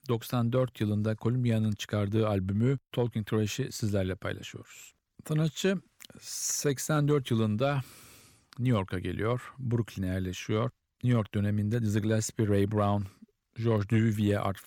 94 yılında Columbia'nın çıkardığı albümü Talking Trash'i sizlerle paylaşıyoruz. Tanıççı 84 yılında New York'a geliyor. Brooklyn'e yerleşiyor. New York döneminde Dizzy Gillespie, Ray Brown... George Duvivier, Art